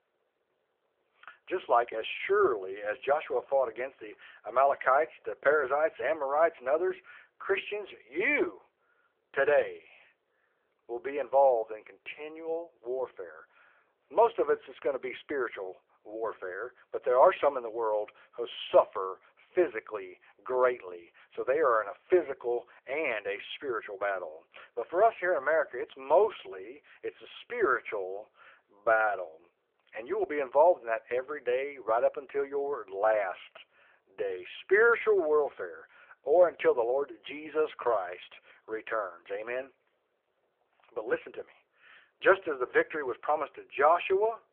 Just like as surely as Joshua fought against the Amalekites, the Perizzites, Amorites, and others, Christians, you today will be involved in continual warfare. Most of it's just going to be spiritual warfare but there are some in the world who suffer physically greatly so they are in a physical and a spiritual battle but for us here in America it's mostly it's a spiritual battle and you will be involved in that every day right up until your last day spiritual warfare or until the Lord Jesus Christ returns amen but listen to me just as the victory was promised to Joshua